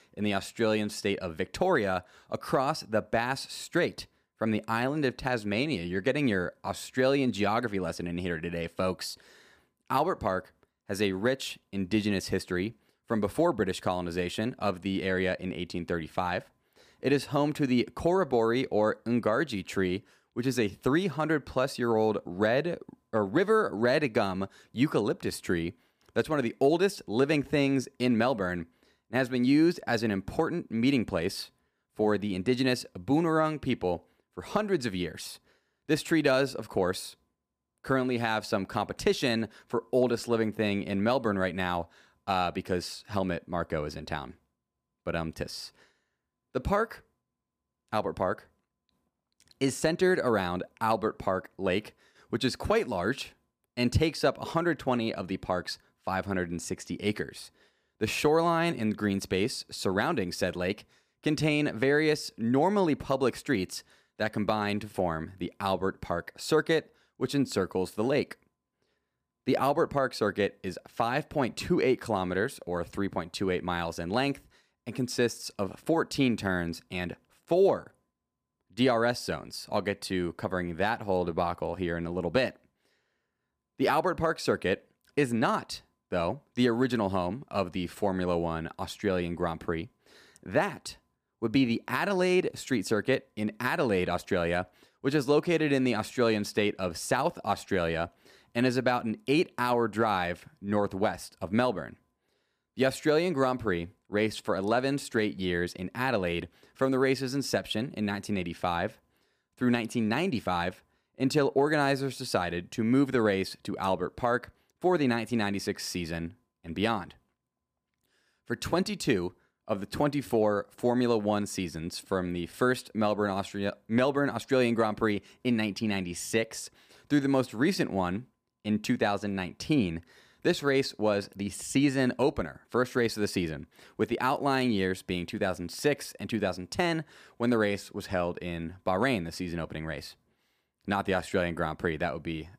in the Australian state of Victoria across the Bass Strait from the island of tasmania, you're getting your australian geography lesson in here today, folks. albert park has a rich indigenous history from before british colonization of the area in 1835. it is home to the corroboree or ungarji tree, which is a 300-plus-year-old river red gum eucalyptus tree that's one of the oldest living things in melbourne and has been used as an important meeting place for the indigenous Wurrung people for hundreds of years. this tree does, of course, currently have some competition for oldest living thing in melbourne right now uh, because helmet marco is in town. but um, tis, the park, albert park, is centered around albert park lake, which is quite large and takes up 120 of the park's 560 acres. the shoreline and green space surrounding said lake contain various normally public streets, that combine to form the Albert Park Circuit, which encircles the lake. The Albert Park Circuit is 5.28 kilometers or 3.28 miles in length, and consists of 14 turns and four DRS zones. I'll get to covering that whole debacle here in a little bit. The Albert Park Circuit is not, though, the original home of the Formula One Australian Grand Prix. That would be the Adelaide Street Circuit in Adelaide, Australia, which is located in the Australian state of South Australia and is about an eight hour drive northwest of Melbourne. The Australian Grand Prix raced for 11 straight years in Adelaide from the race's inception in 1985 through 1995 until organizers decided to move the race to Albert Park for the 1996 season and beyond. For 22 of the 24 Formula One seasons from the first Melbourne, Austri- Melbourne Australian Grand Prix in 1996 through the most recent one in 2019, this race was the season opener, first race of the season, with the outlying years being 2006 and 2010, when the race was held in Bahrain, the season opening race, not the Australian Grand Prix. That would be